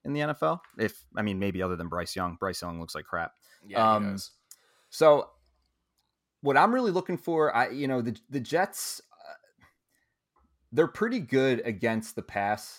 in the NFL. If I mean maybe other than Bryce Young, Bryce Young looks like crap. Yeah. Um, he does. So what I'm really looking for, I you know the the Jets they're pretty good against the pass